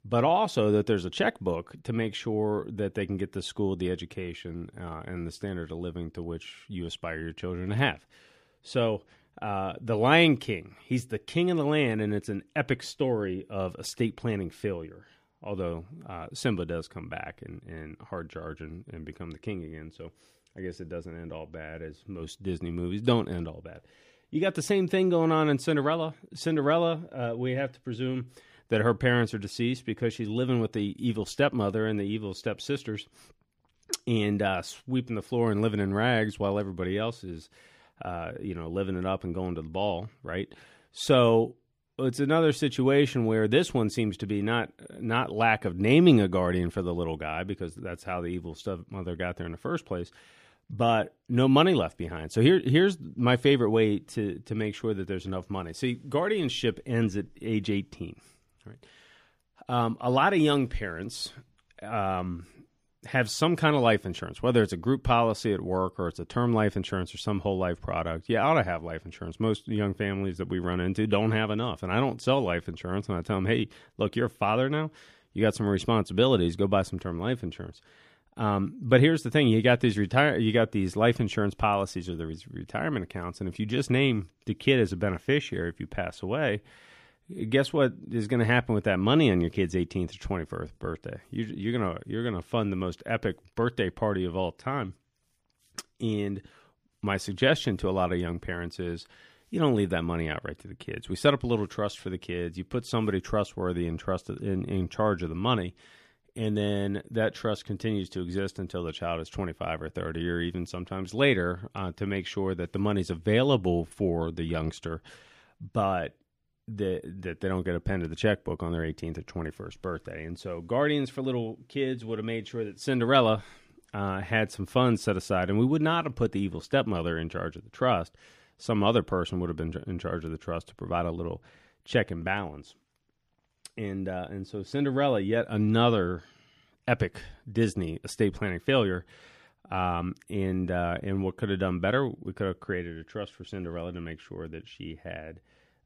But also, that there's a checkbook to make sure that they can get the school, the education, uh, and the standard of living to which you aspire your children to have. So, uh, the Lion King, he's the king of the land, and it's an epic story of estate planning failure. Although uh, Simba does come back and, and hard charge and, and become the king again. So, I guess it doesn't end all bad, as most Disney movies don't end all bad. You got the same thing going on in Cinderella. Cinderella, uh, we have to presume. That her parents are deceased because she's living with the evil stepmother and the evil stepsisters, and uh, sweeping the floor and living in rags while everybody else is, uh, you know, living it up and going to the ball, right? So it's another situation where this one seems to be not not lack of naming a guardian for the little guy because that's how the evil stepmother got there in the first place, but no money left behind. So here, here's my favorite way to to make sure that there's enough money. See, guardianship ends at age eighteen. All right, um, a lot of young parents um, have some kind of life insurance, whether it's a group policy at work or it's a term life insurance or some whole life product. Yeah, ought to have life insurance. Most young families that we run into don't have enough, and I don't sell life insurance. And I tell them, "Hey, look, you're a father now. You got some responsibilities. Go buy some term life insurance." Um, but here's the thing: you got these retire- you got these life insurance policies or the retirement accounts, and if you just name the kid as a beneficiary, if you pass away. Guess what is going to happen with that money on your kid's 18th or 21st birthday? You're gonna you're gonna fund the most epic birthday party of all time. And my suggestion to a lot of young parents is, you don't leave that money outright to the kids. We set up a little trust for the kids. You put somebody trustworthy and trusted in, in charge of the money, and then that trust continues to exist until the child is 25 or 30, or even sometimes later, uh, to make sure that the money's available for the youngster. But that they don't get a pen to the checkbook on their 18th or 21st birthday, and so guardians for little kids would have made sure that Cinderella uh, had some funds set aside, and we would not have put the evil stepmother in charge of the trust. Some other person would have been in charge of the trust to provide a little check and balance, and uh, and so Cinderella, yet another epic Disney estate planning failure. Um, and uh, and what could have done better? We could have created a trust for Cinderella to make sure that she had.